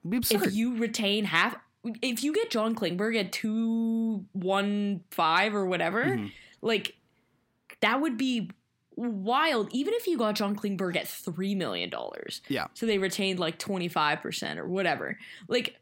Be if you retain half, if you get John Klingberg at two one five or whatever, mm-hmm. like that would be wild. Even if you got John Klingberg at three million dollars, yeah. So they retained like twenty five percent or whatever, like.